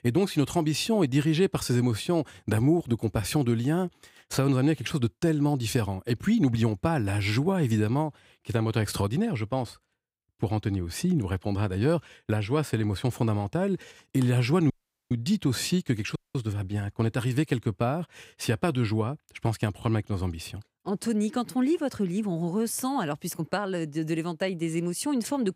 Et donc, si notre ambition est dirigée par ces émotions d'amour, de compassion, de lien, ça va nous amener à quelque chose de tellement différent. Et puis, n'oublions pas la joie, évidemment, qui est un moteur extraordinaire, je pense. Pour Anthony aussi, il nous répondra d'ailleurs la joie, c'est l'émotion fondamentale, et la joie nous dit aussi que quelque chose de va bien, qu'on est arrivé quelque part. S'il n'y a pas de joie, je pense qu'il y a un problème avec nos ambitions. Anthony, quand on lit votre livre, on ressent, alors puisqu'on parle de, de l'éventail des émotions, une forme de